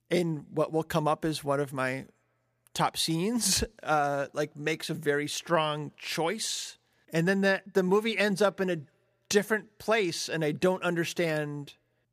in what will come up as one of my top scenes. Uh, like makes a very strong choice, and then that the movie ends up in a different place, and I don't understand.